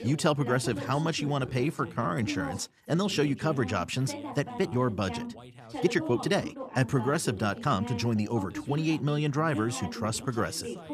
You tell Progressive how much you want to pay for car insurance, and they'll show you coverage options that fit your budget. Get your quote today at progressive.com to join the over 28 million drivers who trust Progressive.